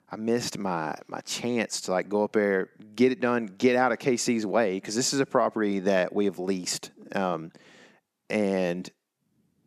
I missed my, my chance to like go up there, get it done, get out of KC's way cuz this is a property that we have leased. Um, and